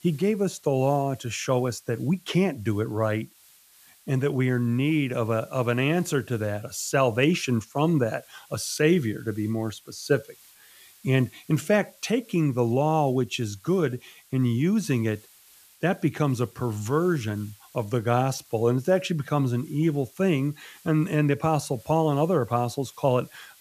He gave us the law to show us that we can't do it right and that we are in need of, a, of an answer to that, a salvation from that, a savior to be more specific. And in fact, taking the law, which is good, and using it, that becomes a perversion of the gospel. And it actually becomes an evil thing. And, and the Apostle Paul and other apostles call it